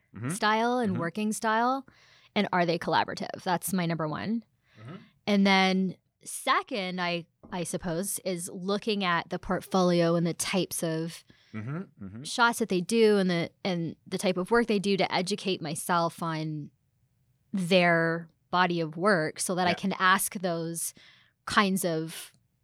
style, and mm-hmm. working style, and are they collaborative? That's my number one. Mm-hmm. And then second, I I suppose is looking at the portfolio and the types of. Mm-hmm, mm-hmm. Shots that they do, and the and the type of work they do to educate myself on their body of work, so that yeah. I can ask those kinds of